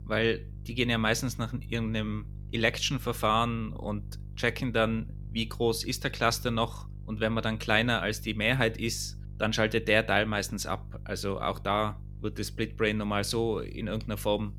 weil die gehen ja meistens nach irgendeinem Election-Verfahren und checken dann, wie groß ist der Cluster noch und wenn man dann kleiner als die Mehrheit ist, dann schaltet der Teil meistens ab. Also auch da wird das Split Brain normal so in irgendeiner Form.